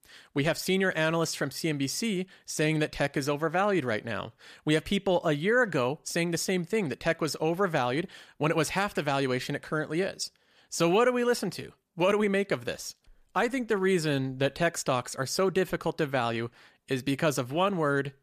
We have senior analysts from CNBC saying that tech is overvalued right now. We have people a year ago saying the same thing that tech was overvalued when it was half the valuation it currently is. So, what do we listen to? What do we make of this? I think the reason that tech stocks are so difficult to value is because of one word